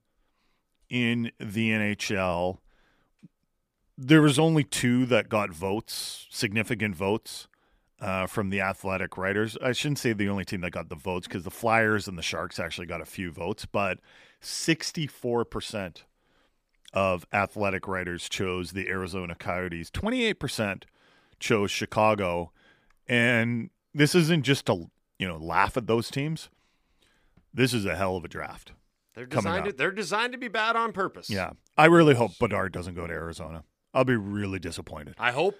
in the nhl there was only two that got votes significant votes uh, from the athletic writers i shouldn't say the only team that got the votes because the flyers and the sharks actually got a few votes but 64% of athletic writers chose the Arizona Coyotes. Twenty-eight percent chose Chicago, and this isn't just to you know laugh at those teams. This is a hell of a draft. They're designed. To, they're designed to be bad on purpose. Yeah, I really hope Bedard doesn't go to Arizona. I'll be really disappointed. I hope